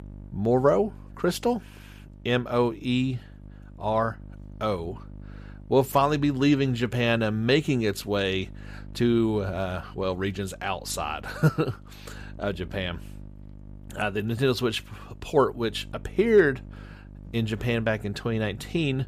Moro Crystal, M O E R O. Will finally be leaving Japan and making its way to uh, well regions outside of Japan. Uh, the Nintendo Switch port, which appeared in Japan back in 2019,